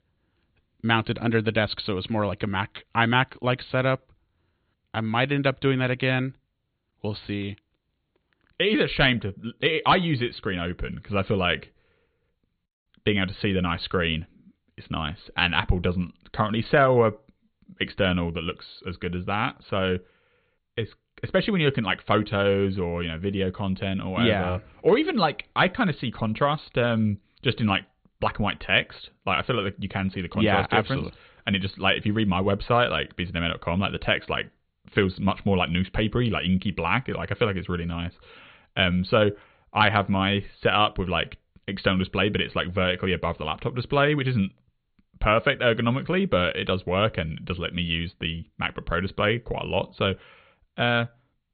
mounted under the desk. So it was more like a Mac, iMac like setup. I might end up doing that again. We'll see. It is a shame to. It, I use it screen open because I feel like being able to see the nice screen is nice. And Apple doesn't currently sell a external that looks as good as that so it's especially when you're looking at like photos or you know video content or whatever yeah. or even like i kind of see contrast um just in like black and white text like i feel like you can see the contrast difference yeah, and it just like if you read my website like com like the text like feels much more like newspapery like inky black it, like i feel like it's really nice um so i have my setup with like external display but it's like vertically above the laptop display which isn't Perfect ergonomically, but it does work and it does let me use the MacBook Pro display quite a lot. So